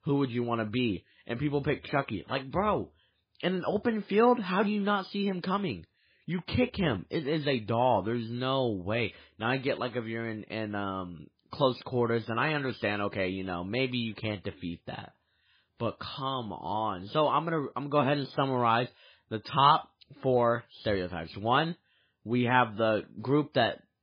who would you want to be and people pick chucky like bro in an open field how do you not see him coming you kick him. It is a doll. There's no way. Now I get like if you're in, in um close quarters and I understand, okay, you know, maybe you can't defeat that. But come on. So I'm gonna I'm gonna go ahead and summarize the top four stereotypes. One, we have the group that